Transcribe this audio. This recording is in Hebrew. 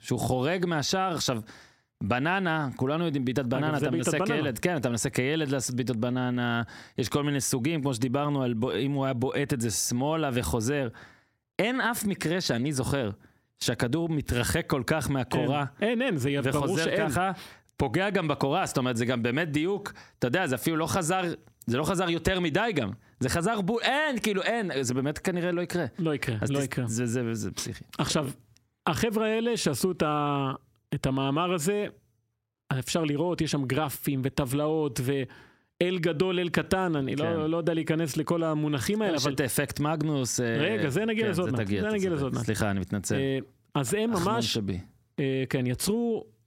שהוא חורג מהשער. עכשיו, בננה, כולנו יודעים בעיטת בננה, אתה מנסה בננה. כילד כן, אתה מנסה כילד לעשות בעיטות בננה, יש כל מיני סוגים, כמו שדיברנו, על בו, אם הוא היה בועט את זה שמאלה וחוזר. אין אף מקרה שאני זוכר שהכדור מתרחק כל כך מהקורה, אין, וחוזר אין, אין, אין, זה ברור שככה, פוגע גם בקורה, זאת אומרת, זה גם באמת דיוק, אתה יודע, זה אפילו לא חזר, זה לא חזר יותר מדי גם, זה חזר בו... אין, כאילו אין. זה באמת כנראה לא יקרה. לא יקרה, לא תס, יקרה. זה, זה, זה, זה פסיכי. עכשיו, החבר'ה האלה שעשו את, ה, את המאמר הזה, אפשר לראות, יש שם גרפים וטבלאות ואל גדול, אל קטן, אני כן. לא, לא, לא יודע להיכנס לכל המונחים האלה, אבל... אפקט מגנוס... רגע, זה נגיע לזה עוד מעט. סליחה, אני מתנצל. אה, אז הם ממש... אחמד שבי. אה, כן, יצרו...